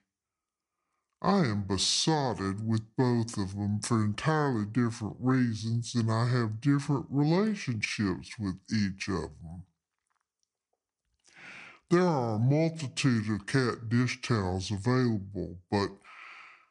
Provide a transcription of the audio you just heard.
I am besotted with both of them for entirely different reasons, and I have different relationships with each of them. There are a multitude of cat dish towels available, but